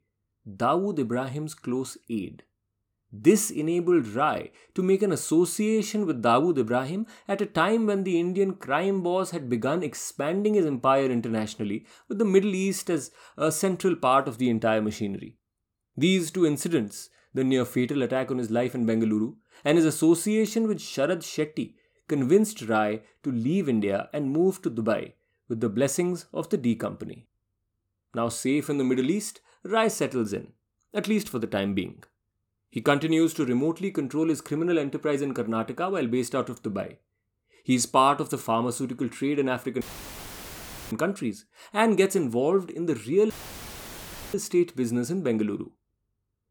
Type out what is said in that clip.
Dawood Ibrahim's close aide. This enabled Rai to make an association with Dawood Ibrahim at a time when the Indian crime boss had begun expanding his empire internationally with the Middle East as a central part of the entire machinery. These two incidents, the near fatal attack on his life in Bengaluru and his association with Sharad Shetty, convinced Rai to leave India and move to Dubai with the blessings of the D Company. Now safe in the Middle East, Rai settles in, at least for the time being. He continues to remotely control his criminal enterprise in Karnataka while based out of Dubai. He is part of the pharmaceutical trade in African countries and gets involved in the real estate business in Bengaluru.